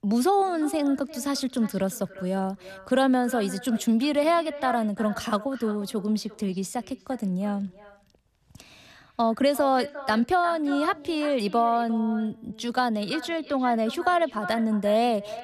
무서운 생각도 사실 좀 들었었고요. 그러면서 이제 좀 준비를 해야겠다라는 그런 각오도 조금씩 들기 시작했거든요. 어, 그래서 남편이 하필 이번 주간에 일주일 동안에 휴가를 받았는데,